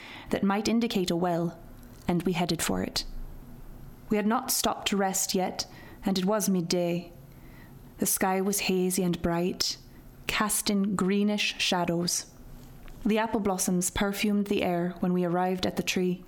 that might indicate a well, and we headed for it. We had not stopped to rest yet, and it was midday. The sky was hazy and bright, cast in greenish shadows. The apple blossoms perfumed the air when we arrived at the tree,